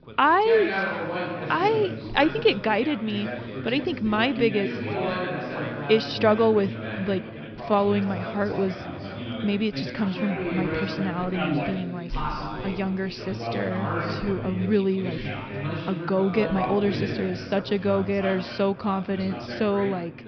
I, I, I think it guided me, but I think my biggest ish struggle with like following my heart was. Maybe it just comes from my personality and being like a younger sister to a really like a go-get. My older sister is such a go-getter, so confident, so like